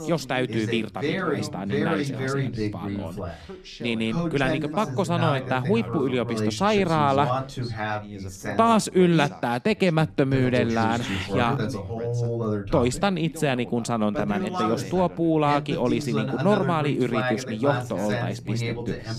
jos, täytyy virtaviivaistaa, niin näin se asia nyt vaan on. Mm. Niin, niin, kyllä niin kuin pakko sanoa, että huippuyliopisto sairaala taas yllättää tekemättömyydellään ja Toistan itseäni, kun sanon tämän, että jos tuo puulaaki olisi niin kuin normaali yritys, niin johto oltaisi pistetty